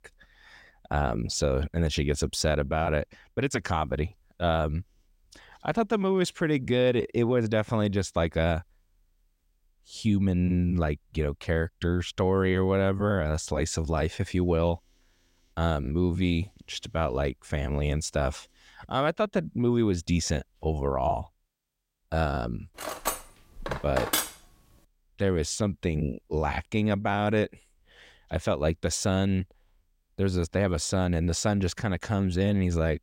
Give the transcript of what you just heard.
Um, so, and then she gets upset about it. But it's a comedy. Um, I thought the movie was pretty good. It was definitely just like a human, like you know, character story or whatever, a slice of life, if you will. Um, movie just about like family and stuff. Um, I thought the movie was decent overall. Um, but. There was something lacking about it. I felt like the sun, there's a they have a sun, and the sun just kind of comes in and he's